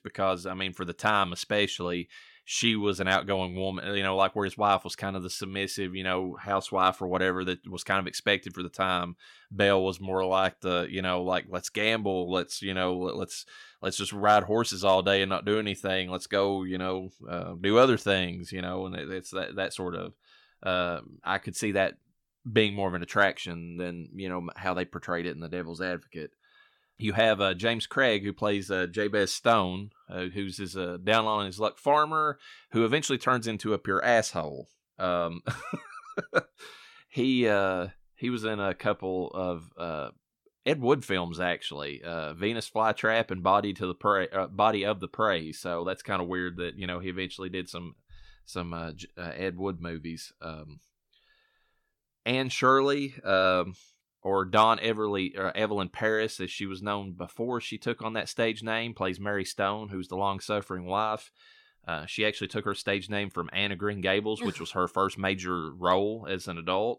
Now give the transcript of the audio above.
because I mean for the time especially she was an outgoing woman, you know, like where his wife was kind of the submissive, you know, housewife or whatever that was kind of expected for the time. Bell was more like the, you know, like, let's gamble. Let's, you know, let's, let's just ride horses all day and not do anything. Let's go, you know, uh, do other things, you know, and it, it's that, that sort of, uh, I could see that being more of an attraction than, you know, how they portrayed it in The Devil's Advocate. You have uh, James Craig, who plays uh, Jabez Stone, uh, who's his a uh, down on his luck farmer who eventually turns into a pure asshole. Um, he uh, he was in a couple of uh, Ed Wood films, actually uh, Venus Flytrap and Body to the Prey, uh, Body of the Prey. So that's kind of weird that you know he eventually did some some uh, J- uh, Ed Wood movies. Um, Anne Shirley. Um, or dawn Everly, or evelyn Paris, as she was known before she took on that stage name plays mary stone who's the long-suffering wife uh, she actually took her stage name from anna green gables which was her first major role as an adult